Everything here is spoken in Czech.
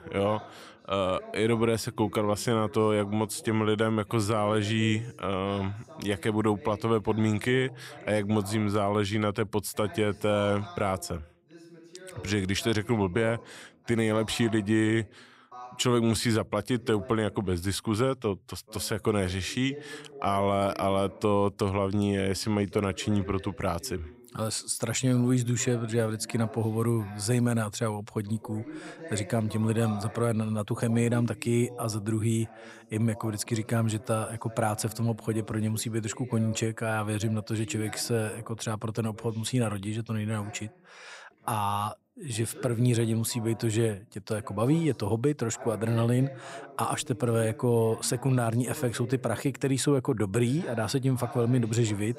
jo. Je dobré se koukat vlastně na to, jak moc těm lidem jako záleží, jaké budou platové podmínky a jak moc jim záleží na té podstatě té práce protože když to řeknu blbě, ty nejlepší lidi člověk musí zaplatit, to je úplně jako bez diskuze, to, to, to se jako neřeší, ale, ale, to, to hlavní je, jestli mají to nadšení pro tu práci. Ale strašně mluvíš z duše, protože já vždycky na pohovoru, zejména třeba u obchodníků, říkám těm lidem, za prvé na, tu chemii dám taky, a za druhý jim jako vždycky říkám, že ta jako práce v tom obchodě pro ně musí být trošku koníček a já věřím na to, že člověk se jako třeba pro ten obchod musí narodit, že to nejde naučit. A že v první řadě musí být to, že tě to jako baví, je to hobby, trošku adrenalin a až teprve jako sekundární efekt jsou ty prachy, které jsou jako dobrý a dá se tím fakt velmi dobře živit,